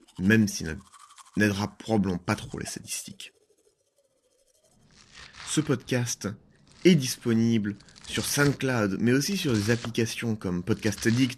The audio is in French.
même s'il si n'aidera probablement pas trop les statistiques. Ce podcast est disponible sur SoundCloud, mais aussi sur des applications comme Podcast